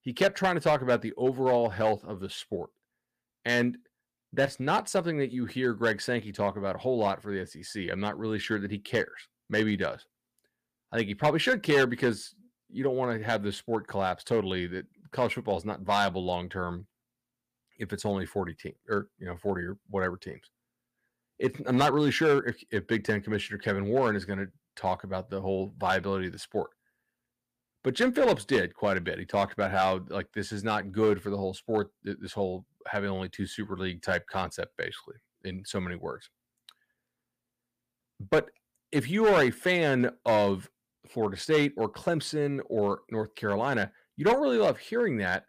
he kept trying to talk about the overall health of the sport. And That's not something that you hear Greg Sankey talk about a whole lot for the SEC. I'm not really sure that he cares. Maybe he does. I think he probably should care because you don't want to have the sport collapse totally. That college football is not viable long term if it's only 40 teams or you know 40 or whatever teams. I'm not really sure if, if Big Ten Commissioner Kevin Warren is going to talk about the whole viability of the sport but jim phillips did quite a bit he talked about how like this is not good for the whole sport this whole having only two super league type concept basically in so many words but if you are a fan of florida state or clemson or north carolina you don't really love hearing that